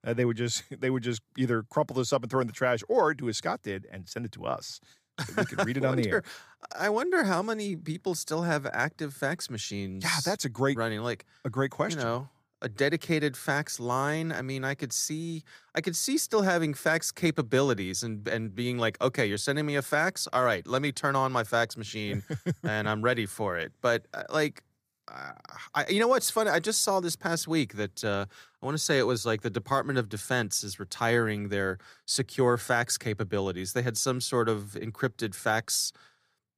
Uh, they would just they would just either crumple this up and throw it in the trash, or do as Scott did and send it to us. We could read it wonder, on the air. I wonder how many people still have active fax machines. Yeah, that's a great running like a great question. You know, a dedicated fax line i mean i could see i could see still having fax capabilities and, and being like okay you're sending me a fax all right let me turn on my fax machine and i'm ready for it but uh, like uh, I, you know what's funny i just saw this past week that uh, i want to say it was like the department of defense is retiring their secure fax capabilities they had some sort of encrypted fax